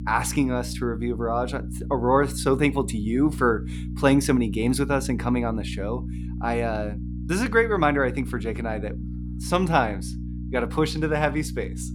asking us to review Virage. Aurora, so thankful to you for playing so many games with us and coming on the show. I uh this is a great reminder, I think, for Jake and I that sometimes you gotta push into the heavy space.